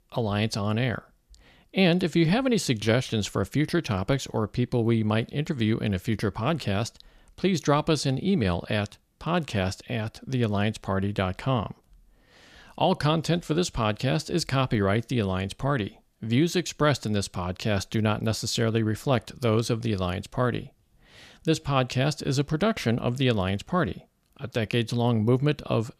Alliance On Air. And if you have any suggestions for future topics or people we might interview in a future podcast, please drop us an email at podcast at theallianceparty.com. all content for this podcast is copyright the alliance party. views expressed in this podcast do not necessarily reflect those of the alliance party. this podcast is a production of the alliance party, a decades-long movement of